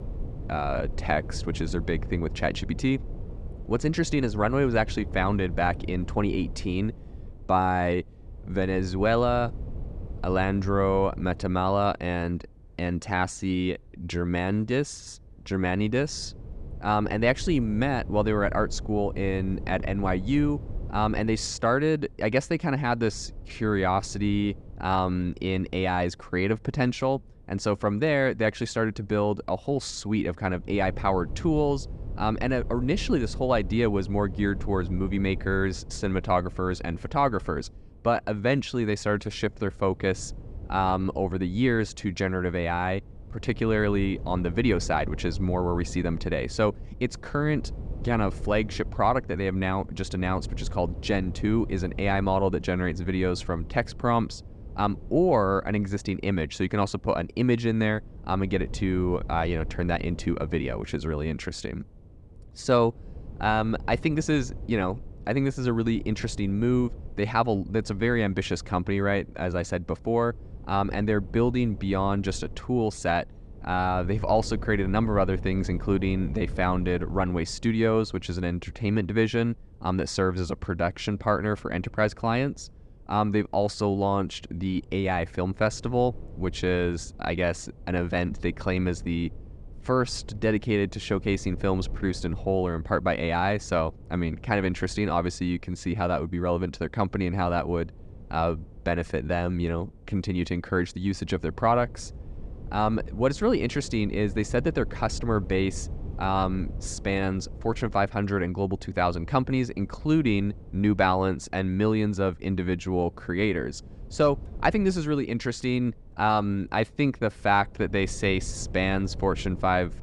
uh, text, which is their big thing with ChatGPT. What's interesting is Runway was actually founded back in 2018 by Venezuela, Alandro Matamala and Antassi Germandis, Germanidis Germanidis, um, and they actually met while they were at art school in at NYU. Um, and they started, I guess they kind of had this curiosity um, in AI's creative potential. And so from there, they actually started to build a whole suite of kind of AI powered tools. Um, and it, initially, this whole idea was more geared towards movie makers, cinematographers, and photographers. But eventually, they started to shift their focus um, over the years to generative AI, particularly on the video side, which is more where we see them today. So it's current kind of flagship product that they have now just announced, which is called Gen 2 is an AI model that generates videos from text prompts um, or an existing image. So you can also put an image in there um, and get it to, uh, you know, turn that into a video, which is really interesting. So um, I think this is, you know, I think this is a really interesting move. They have a, that's a very ambitious company, right? As I said before, um, and they're building beyond just a tool set uh, they've also created a number of other things including they founded runway studios which is an entertainment division um, that serves as a production partner for enterprise clients um, they've also launched the ai film festival which is i guess an event they claim is the first dedicated to showcasing films produced in whole or in part by ai so i mean kind of interesting obviously you can see how that would be relevant to their company and how that would uh, benefit them you know continue to encourage the usage of their products um, What's really interesting is they said that their customer base um, spans Fortune 500 and Global 2000 companies, including New Balance and millions of individual creators. So I think this is really interesting. Um, I think the fact that they say spans Fortune